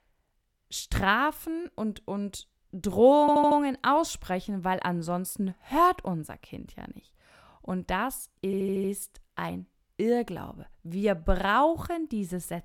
Strafen und und Drohungen aussprechen, weil ansonsten hört unser Kind ja nicht. Und das ist ein Irrglaube. Wir brauchen diese